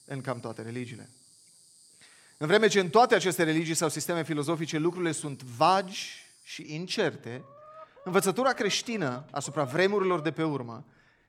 în cam toate religiile. În vreme ce în toate aceste religii sau sisteme filozofice lucrurile sunt vagi și incerte, învățătura creștină asupra vremurilor de pe urmă